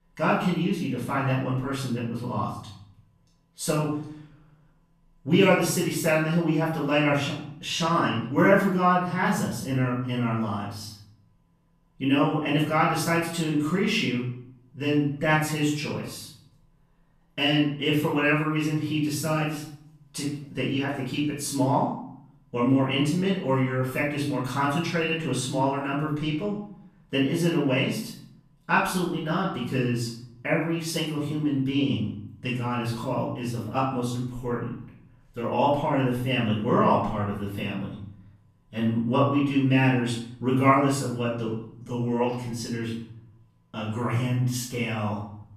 god can use you to find that one person that was lost so we are the city set on the hill we have to light our shine wherever god has us in our, in our lives you know and if god decides to increase you then that's his choice and if for whatever reason he decides to, that you have to keep it small or more intimate, or your effect is more concentrated to a smaller number of people, then is it a waste? Absolutely not, because every single human being that God has called is of utmost importance. They're all part of the family. We're all part of the family. And what we do matters, regardless of what the, the world considers a grand scale